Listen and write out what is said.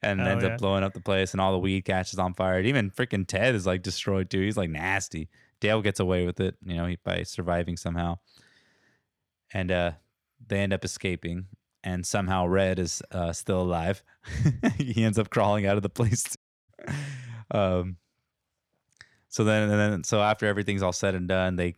and oh, ends yeah. up blowing up the place, and all the weed catches on fire. And even freaking Ted is like destroyed, too. He's like nasty. Dale gets away with it, you know, he, by surviving somehow. And uh, they end up escaping. And somehow Red is uh, still alive. he ends up crawling out of the place, too. Um. So then, and then, so after everything's all said and done, they